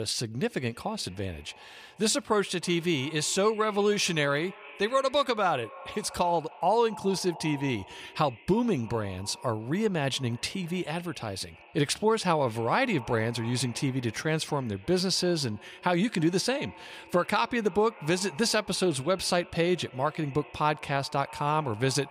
a significant cost advantage. This approach to TV is so revolutionary they wrote a book about it it's called all-inclusive tv how booming brands are reimagining tv advertising it explores how a variety of brands are using tv to transform their businesses and how you can do the same for a copy of the book visit this episode's website page at marketingbookpodcast.com or visit